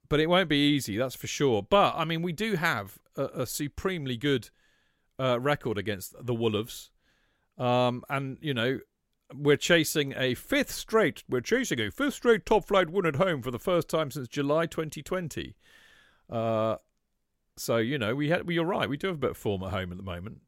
But it won't be easy, that's for sure. But I mean, we do have a, a supremely good. Uh, record against the Wolves, um, and you know we're chasing a fifth straight. We're chasing a fifth straight top-flight win at home for the first time since July 2020. Uh, so you know we had. We, you're right. We do have a bit of form at home at the moment.